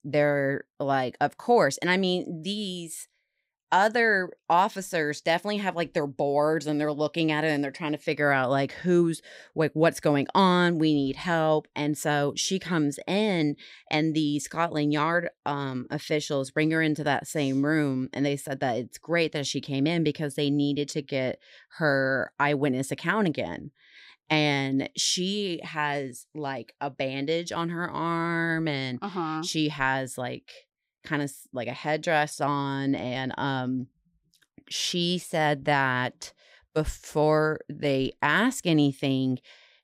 they're like of course and i mean these other officers definitely have like their boards and they're looking at it and they're trying to figure out like who's like what's going on we need help and so she comes in and the scotland yard um officials bring her into that same room and they said that it's great that she came in because they needed to get her eyewitness account again and she has like a bandage on her arm and uh-huh. she has like kind of like a headdress on and um she said that before they ask anything